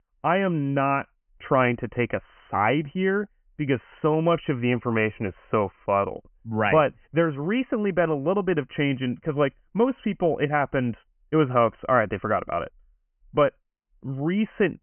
I am not trying to take a side here because so much of the information is so fuddled. Right. But there's recently been a little bit of change in because like most people, it happened. It was hoax. All right, they forgot about it. But recent